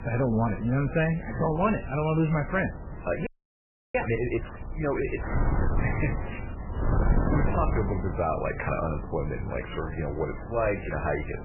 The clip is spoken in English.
but I don't want it. You know what I'm saying? I don't want it. I don't want to lose my friend. Uh, yeah, man. It, it's you know it, it's. we've talked a little bit about like kind of unemployment and like sort of you know what it's like you know how you get